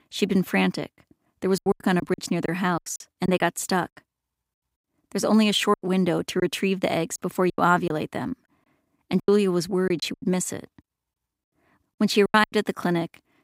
she'd been frantic. There was work on a bridge near their house, and they got stuck. There's only a short window to retrieve the eggs before you ovulate them, and Julia was worried she would miss it. When she arrived at the clinic,